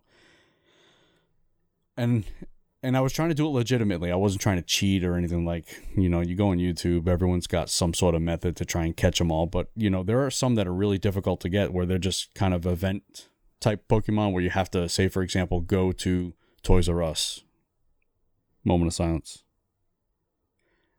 and and i was trying to do it legitimately i wasn't trying to cheat or anything like you know you go on youtube everyone's got some sort of method to try and catch them all but you know there are some that are really difficult to get where they're just kind of event type pokemon where you have to say for example go to toys r us moment of silence